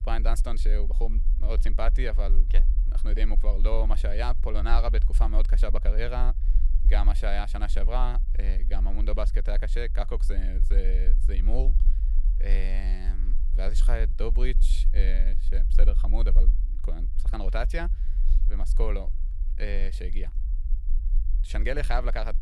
בריין דנסטון, שהוא בחור מאוד סימפטי, אבל כן. אנחנו יודעים אם הוא כבר לא מה שהיה. פולונרה בתקופה מאוד קשה בקריירה, גם מה שהיה השנה שעברה, גם המונדו בסקט היה קשה, קקוק זה הימור. ואז יש לך את דובריץ', שבסדר חמוד, אבל שחקן רוטציה, ומסקולו, שבסקולו, שהגיע. שנגלי חייב לקחת